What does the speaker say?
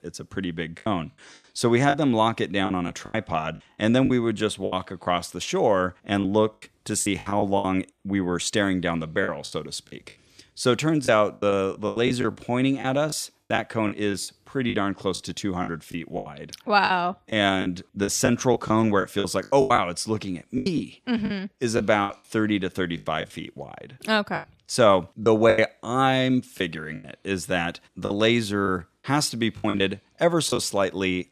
it's a pretty big cone. So, we had them lock it down on a tripod, and then we would just walk across the shore and look to see how long we were staring down the barrel, so to speak. So, it turns out the, the laser pointing at us. That cone is pretty darn close to 200 feet wide. Wow. And the central cone, where it feels like, oh, wow, it's looking at me, mm-hmm. is about 30 to 35 feet wide. Okay. So the way I'm figuring it is that the laser has to be pointed ever so slightly